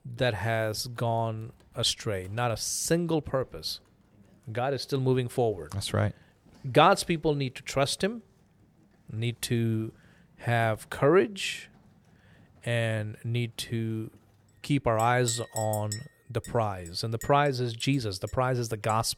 that has gone Astray, not a single purpose. God is still moving forward. That's right. God's people need to trust Him, need to have courage, and need to keep our eyes on the prize. And the prize is Jesus. The prize is the